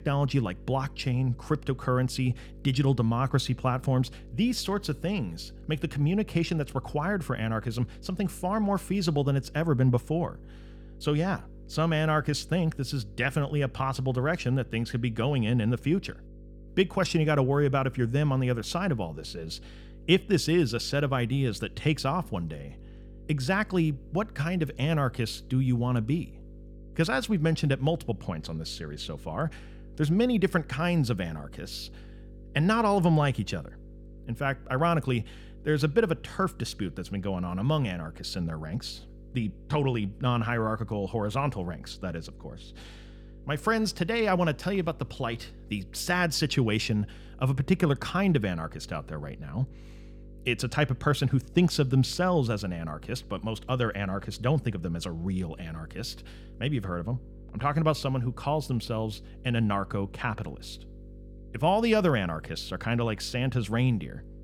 like blockchain, cryptocurrency, digital democracy platforms, these sorts of things make the communication that's required for anarchism something far more feasible than it's ever been before. So, yeah. Some anarchists think this is definitely a possible direction that things could be going in in the future. Big question you got to worry about if you're them on the other side of all this is if this is a set of ideas that takes off one day, exactly what kind of anarchists do you want to be? Because as we've mentioned at multiple points on this series so far, there's many different kinds of anarchists, and not all of them like each other. In fact, ironically, there's a bit of a turf dispute that's been going on among anarchists in their ranks. The totally non hierarchical horizontal ranks, that is, of course. My friends, today I want to tell you about the plight, the sad situation of a particular kind of anarchist out there right now. It's a type of person who thinks of themselves as an anarchist, but most other anarchists don't think of them as a real anarchist. Maybe you've heard of them. I'm talking about someone who calls themselves an anarcho capitalist. If all the other anarchists are kind of like Santa's reindeer,